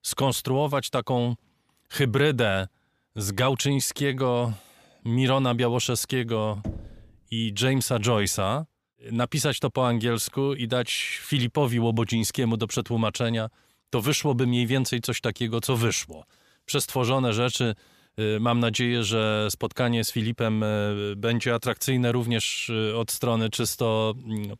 Skonstruować taką hybrydę z Gałczyńskiego, Mirona Białoszewskiego i Jamesa Joyce'a, napisać to po angielsku i dać Filipowi Łobodzińskiemu do przetłumaczenia, to wyszłoby mniej więcej coś takiego, co wyszło. Przestworzone rzeczy. Mam nadzieję, że spotkanie z Filipem będzie atrakcyjne również od strony czysto,